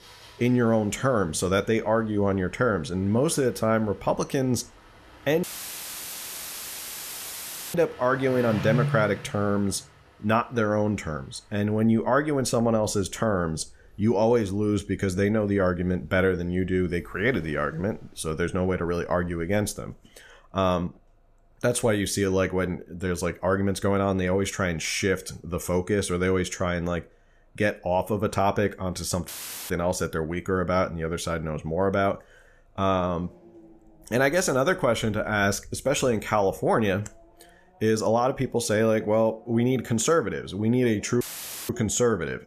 in your own terms so that they argue on your terms. And most of the time, Republicans end up arguing on Democratic terms, not their own terms. And when you argue in someone else's terms, you always lose because they know the argument better than you do. They created the argument. So there's no way to really argue against them. Um, that's why you see it like when there's like arguments going on they always try and shift the focus or they always try and like get off of a topic onto something else that they're weaker about and the other side knows more about um and i guess another question to ask especially in california is a lot of people say like well we need conservatives we need a true conservative